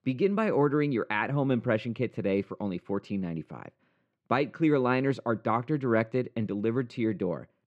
begin by ordering your at-home impression kit today for only $14.95 bite clear aligners are doctor directed and delivered to your door